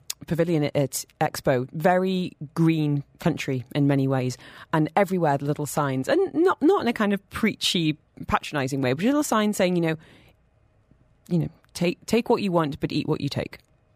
pavilion at expo very green country in many ways and everywhere the little signs and not not in a kind of preachy patronizing way but a little sign saying you know you know take take what you want but eat what you take